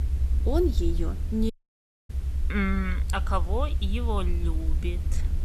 Он ее не Mm, а кого его любит?